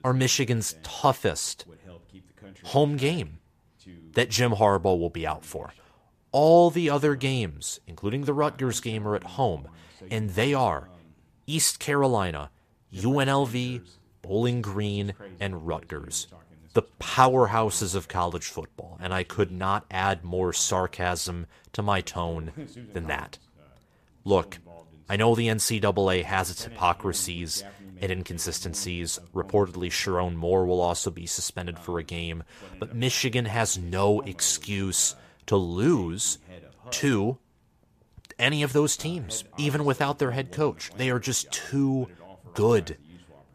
are Michigan's toughest home game that Jim Harbaugh will be out for. All the other games, including the Rutgers game, are at home, and they are East Carolina, UNLV, Bowling Green, and Rutgers, the powerhouses of college football. And I could not add more sarcasm to my tone than that. Look, I know the NCAA has its hypocrisies and inconsistencies. Reportedly, Sharon Moore will also be suspended for a game, but Michigan has no excuse to lose to any of those teams even without their head coach they are just too good